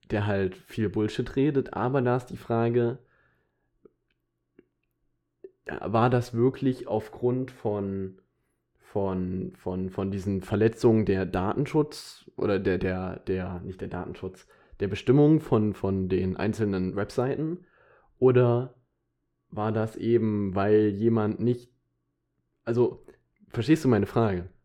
der halt viel Bullshit redet. Aber da ist die Frage. War das wirklich aufgrund von, von, von, von diesen Verletzungen der Datenschutz oder der, der, der, nicht der Datenschutz, der Bestimmung von, von den einzelnen Webseiten? Oder war das eben, weil jemand nicht, also verstehst du meine Frage,